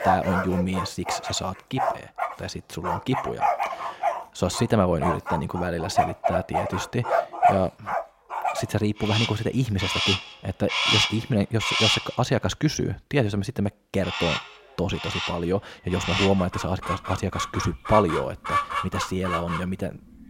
tää on jumi ja siksi sä saat kipeä. Tai sitten sulla on kipuja. So, sitä mä voin yrittää niin välillä selittää tietysti. Ja sitten se riippuu vähän niin siitä ihmisestäkin, että jos ihminen, jos, jos se asiakas kysyy, tietysti mä sitten mä kertoon tosi tosi paljon, ja jos mä huomaan, että se asiakas, asiakas kysyy paljon, että mitä siellä on, ja mitä